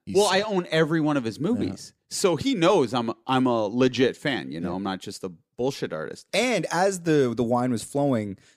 He well, saw- I own every one of his movies. Yeah. So he knows I'm, I'm a legit fan, you know, yeah. I'm not just a bullshit artist. And as the, the wine was flowing,